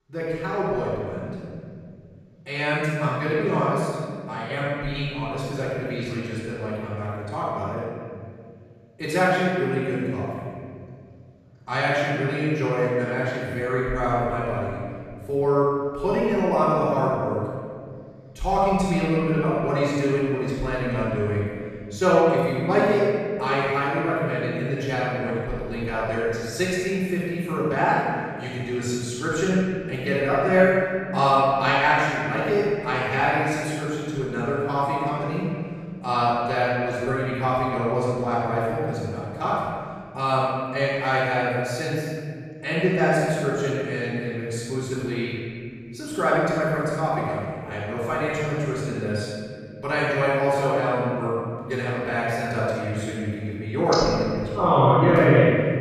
the cowboy blend. And I'm going to be honest. I am being honest because I could have easily just been like, I'm not going to talk about it. It's actually really good coffee i actually really enjoy it and i'm actually very proud of my buddy for putting in a lot of the hard work talking to me a little bit about what he's doing what he's planning on doing so if you like it i highly recommend it in the chat i'm going to put the link out there it's a 1650 for a bag you can do a subscription and get it up there um, i actually like it i had a subscription to another coffee company uh, that was bringing me coffee no it wasn't black rifle because i'm not a cuck um and i have since ended that subscription and am exclusively subscribing to my friend's coffee company i have no financial interest in this but i enjoy it. also alan we're gonna have a bag sent out to you so you can give me your opinion as well. oh yay